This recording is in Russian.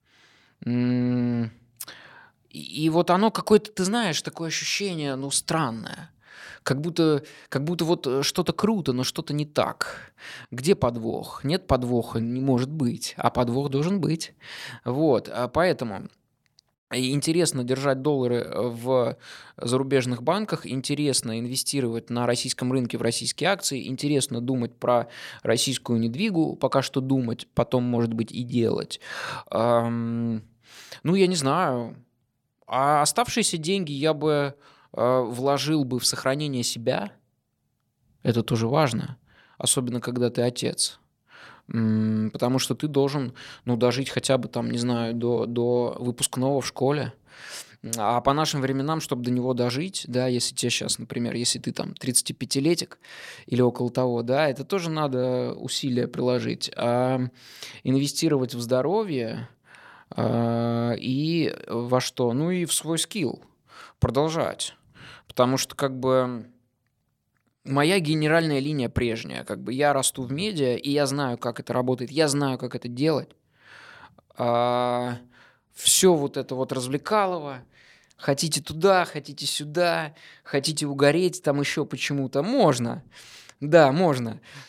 И вот оно какое-то, ты знаешь, такое ощущение, ну, странное. Как будто, как будто вот что-то круто, но что-то не так. Где подвох? Нет подвоха, не может быть. А подвох должен быть. Вот, поэтому... Интересно держать доллары в зарубежных банках, интересно инвестировать на российском рынке в российские акции, интересно думать про российскую недвигу, пока что думать, потом, может быть, и делать. Эм, ну, я не знаю. А оставшиеся деньги я бы э, вложил бы в сохранение себя. Это тоже важно, особенно когда ты отец. Потому что ты должен ну, дожить хотя бы там, не знаю, до, до выпускного в школе. А по нашим временам, чтобы до него дожить, да, если тебе сейчас, например, если ты там 35-летик или около того, да, это тоже надо усилия приложить, а инвестировать в здоровье э, и во что? Ну, и в свой скилл продолжать. Потому что, как бы моя генеральная линия прежняя, как бы я расту в медиа и я знаю, как это работает, я знаю, как это делать. Все вот это вот развлекалово. Хотите туда, хотите сюда, хотите угореть, там еще почему-то можно. Да, можно.